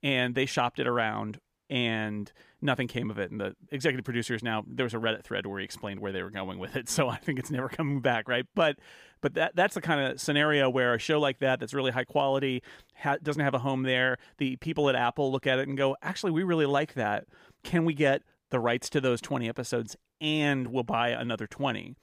and they shopped it around and nothing came of it and the executive producers now there was a reddit thread where he explained where they were going with it so i think it's never coming back right but but that, that's the kind of scenario where a show like that that's really high quality ha- doesn't have a home there the people at apple look at it and go actually we really like that can we get the rights to those 20 episodes and we'll buy another 20